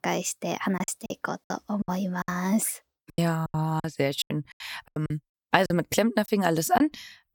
介して話していこうと思います。い、ja, や sehr schön、um,。also mit Klempner fing alles